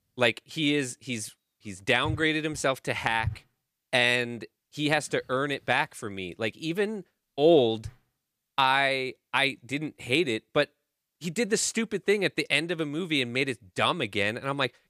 like he is he's He's downgraded himself to hack and he has to earn it back for me. Like, even old, I I didn't hate it, but he did the stupid thing at the end of a movie and made it dumb again. And I'm like,